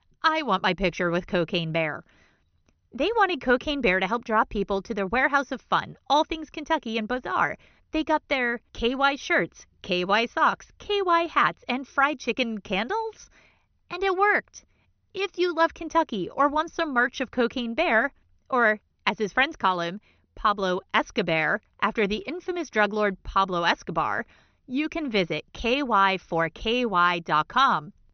I want my picture with Cocaine Bear. They wanted Cocaine Bear to help draw people to their warehouse of fun, all things Kentucky and bazaar. They got their KY shirts, KY socks, KY hats, and fried chicken candles. And it worked. If you love Kentucky or want some merch of cocaine bear, or as his friends call him, Pablo Escobar, after the infamous drug lord Pablo Escobar, you can visit ky4ky.com.